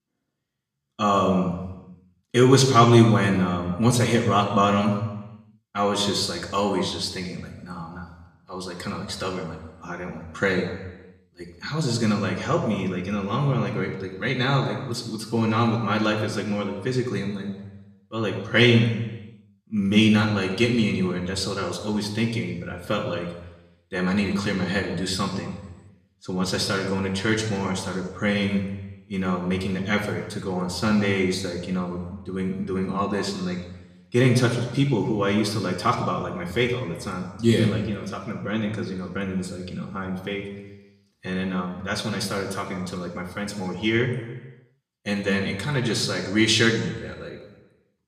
um it was probably when um once I hit rock bottom, I was just like always just thinking, like, no, I'm not. I was like kinda like stubborn, like, oh, I didn't want to pray. Like, how's this gonna like help me? Like in the long run, like right like right now, like what's what's going on with my life is like more like physically. I'm like, well, like praying may not like get me anywhere. And that's what I was always thinking. But I felt like, damn, I need to clear my head and do something. So once I started going to church more, I started praying you know making the effort to go on sundays like you know doing doing all this and like getting in touch with people who i used to like talk about like my faith all the time yeah and like you know talking to brandon because you know brandon's like you know high in faith and then um that's when i started talking to like my friends more here and then it kind of just like reassured me that like